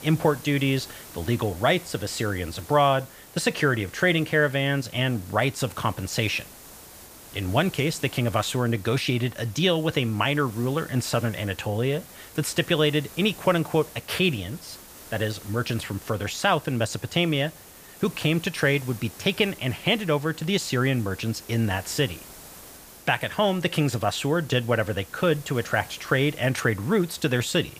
import duties, the legal rights of Assyrians abroad, the security of trading caravans, and rights of compensation. In one case, the king of Assur negotiated a deal with a minor ruler in southern Anatolia that stipulated any quote unquote Akkadians, that is, merchants from further south in Mesopotamia, who came to trade would be taken and handed over to the Assyrian merchants in that city. Back at home, the kings of Assur did whatever they could to attract trade and trade routes to their city,